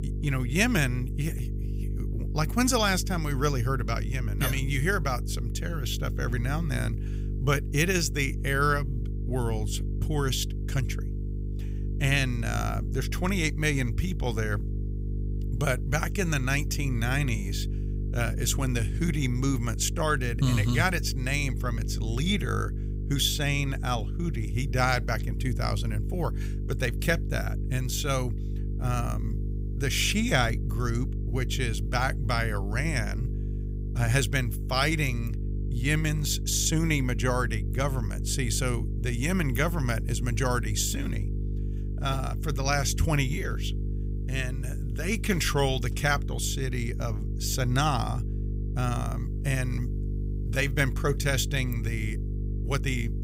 you know Yemen, like when's the last time we really heard about Yemen? Yeah. I mean, you hear about some terrorist stuff every now and then, but it is the Arab world's poorest country, and uh, there's 28 million people there. But back in the 1990s, uh, is when the Houthi movement started, mm-hmm. and it got its name from its leader Hussein al-Houthi. He died back in 2004, but they've kept that, and so. Um, the Shiite group, which is backed by Iran, uh, has been fighting Yemen's Sunni majority government. See, so the Yemen government is majority Sunni uh, for the last twenty years, and they control the capital city of Sanaa, um, and they've been protesting the what the